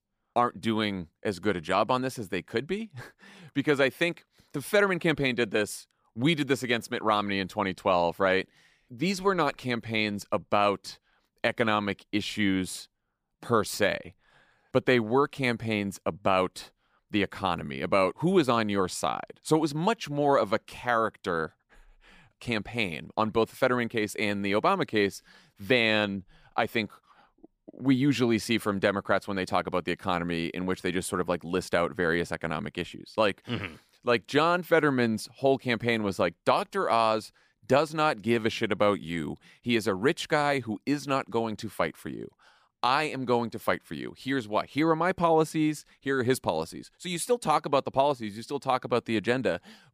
Aren't doing as good a job on this as they could be. because I think the Fetterman campaign did this. We did this against Mitt Romney in 2012, right? These were not campaigns about economic issues per se, but they were campaigns about the economy, about who is on your side. So it was much more of a character campaign on both the Fetterman case and the Obama case than I think. We usually see from Democrats when they talk about the economy, in which they just sort of like list out various economic issues. Like, mm-hmm. like John Fetterman's whole campaign was like, Dr. Oz does not give a shit about you. He is a rich guy who is not going to fight for you. I am going to fight for you. Here's what. Here are my policies. Here are his policies. So you still talk about the policies. You still talk about the agenda,